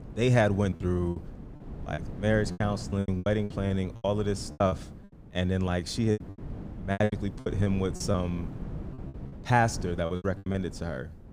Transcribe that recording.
they had went through like marriage counseling, wedding planning, all of this stuff, and then like she had magically put him with some Pastor that was recommended to her,